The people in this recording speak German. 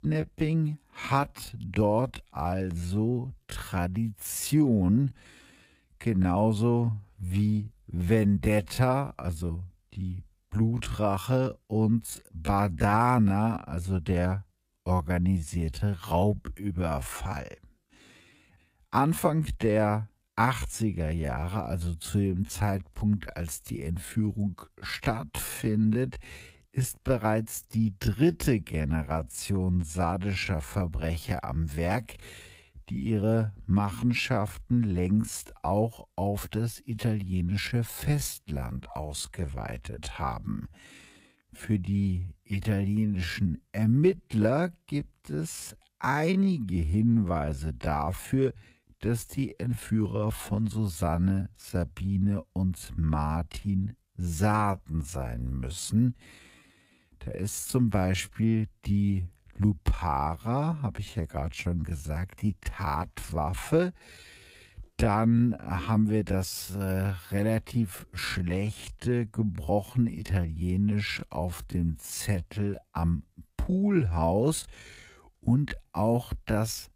hat dort also Tradition, genauso wie Vendetta, also die Blutrache, und Badana, also der organisierte Raubüberfall. Anfang der 80er Jahre, also zu dem Zeitpunkt, als die Entführung stattfindet, ist bereits die dritte Generation sardischer Verbrecher am Werk, die ihre Machenschaften längst auch auf das italienische Festland ausgeweitet haben. Für die italienischen Ermittler gibt es einige Hinweise dafür, dass die Entführer von Susanne, Sabine und Martin sarden sein müssen. Da ist zum Beispiel die Lupara, habe ich ja gerade schon gesagt, die Tatwaffe, dann haben wir das äh, relativ schlechte gebrochen Italienisch auf dem Zettel am Poolhaus und auch das